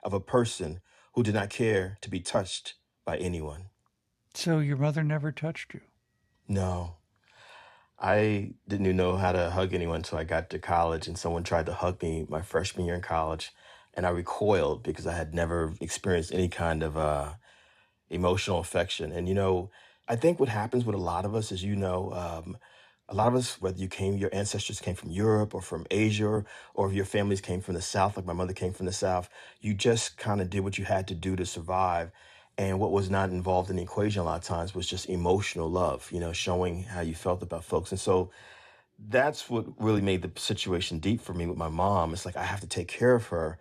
of a person who did not care to be touched by anyone. So your mother never touched you? No. I didn't even know how to hug anyone until I got to college, and someone tried to hug me my freshman year in college and i recoiled because i had never experienced any kind of uh, emotional affection and you know i think what happens with a lot of us as you know um, a lot of us whether you came your ancestors came from europe or from asia or if your families came from the south like my mother came from the south you just kind of did what you had to do to survive and what was not involved in the equation a lot of times was just emotional love you know showing how you felt about folks and so that's what really made the situation deep for me with my mom. It's like I have to take care of her,